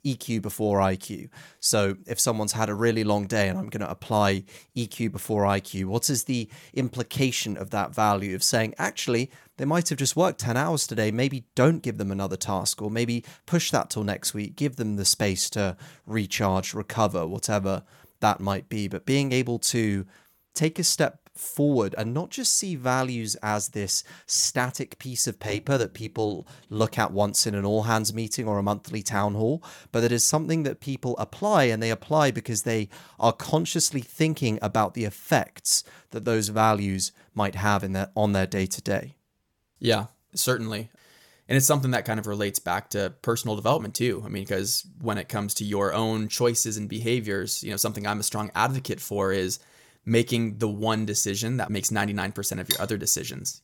EQ before IQ. So, if someone's had a really long day and I'm going to apply EQ before IQ, what is the implication of that value of saying, actually, they might have just worked 10 hours today? Maybe don't give them another task, or maybe push that till next week. Give them the space to recharge, recover, whatever that might be. But being able to take a step forward and not just see values as this static piece of paper that people look at once in an all hands meeting or a monthly town hall but that is something that people apply and they apply because they are consciously thinking about the effects that those values might have in their on their day to day yeah certainly and it's something that kind of relates back to personal development too i mean cuz when it comes to your own choices and behaviors you know something i'm a strong advocate for is making the one decision that makes 99% of your other decisions